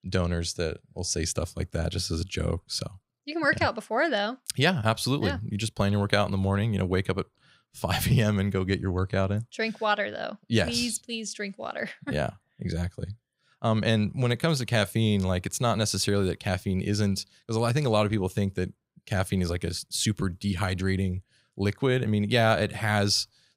donors that will say stuff like that just as a joke. So you can work yeah. out before though. Yeah, absolutely. Yeah. You just plan your workout in the morning, you know, wake up at five a.m. and go get your workout in. Drink water though. Yes. Please, please drink water. yeah, exactly. Um, and when it comes to caffeine, like it's not necessarily that caffeine isn't because I think a lot of people think that. Caffeine is like a super dehydrating liquid. I mean, yeah, it has